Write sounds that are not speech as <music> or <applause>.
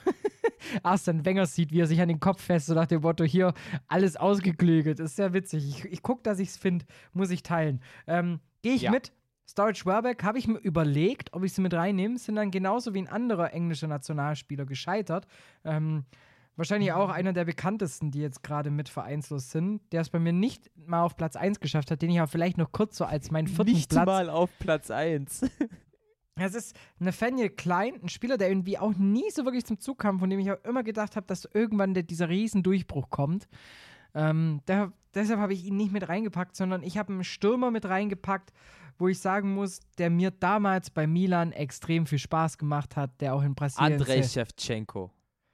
Arsene Wenger sieht, wie er sich an den Kopf fest so nach dem Motto: hier alles ausgeklügelt. Ist sehr witzig. Ich, ich gucke, dass ich es finde, muss ich teilen. Ähm, Gehe ich ja. mit, Storage Warbeck, habe ich mir überlegt, ob ich sie mit reinnehme, sind dann genauso wie ein anderer englischer Nationalspieler gescheitert. Ähm, wahrscheinlich mhm. auch einer der bekanntesten, die jetzt gerade mit vereinslos sind, der es bei mir nicht mal auf Platz 1 geschafft hat, den ich aber vielleicht noch kürzer als mein Viertelstes. auf Platz 1. <laughs> Es ist Nathaniel Klein, ein Spieler, der irgendwie auch nie so wirklich zum Zug kam, von dem ich auch immer gedacht habe, dass irgendwann dieser Durchbruch kommt. Ähm, deshalb, deshalb habe ich ihn nicht mit reingepackt, sondern ich habe einen Stürmer mit reingepackt, wo ich sagen muss, der mir damals bei Milan extrem viel Spaß gemacht hat, der auch in Brasilien... Andrei Shevchenko.